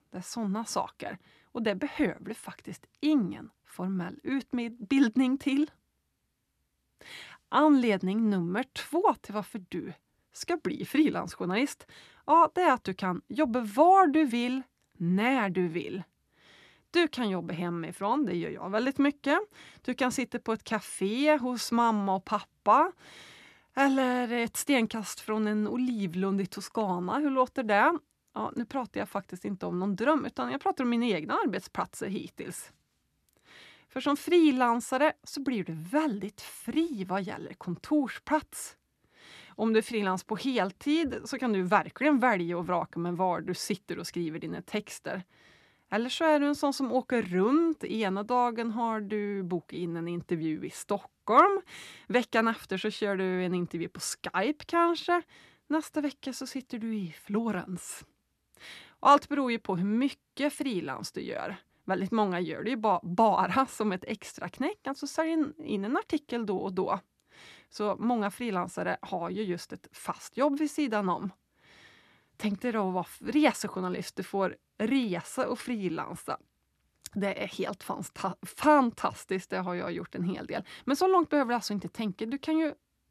Det är såna saker. Och det behöver du faktiskt ingen formell utbildning till. Anledning nummer två till varför du ska bli frilansjournalist, ja, det är att du kan jobba var du vill, när du vill. Du kan jobba hemifrån, det gör jag väldigt mycket. Du kan sitta på ett café hos mamma och pappa. Eller ett stenkast från en olivlund i Toscana, hur låter det? Ja, nu pratar jag faktiskt inte om någon dröm, utan jag pratar om mina egna arbetsplatser hittills. För som frilansare blir du väldigt fri vad gäller kontorsplats. Om du frilansar på heltid så kan du verkligen välja och vraka med var du sitter och skriver dina texter. Eller så är du en sån som åker runt. Ena dagen har du bokat in en intervju i Stockholm. Veckan efter så kör du en intervju på Skype kanske. Nästa vecka så sitter du i Florens. Allt beror ju på hur mycket frilans du gör. Väldigt många gör det ju bara som ett extra knäck. alltså säljer in en artikel då och då. Så många frilansare har ju just ett fast jobb vid sidan om. Tänk dig då att vara resejournalist. Du får Resa och frilansa. Det är helt fantastiskt, det har jag gjort en hel del. Men så långt behöver du alltså inte tänka. Du kan ju